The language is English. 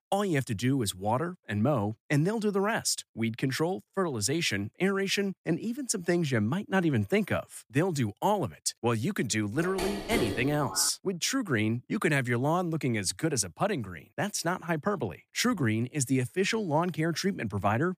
All you have to do is water and mow, and they'll do the rest: weed control, fertilization, aeration, and even some things you might not even think of. They'll do all of it, while you can do literally anything else. With True Green, you can have your lawn looking as good as a putting green. That's not hyperbole. True Green is the official lawn care treatment provider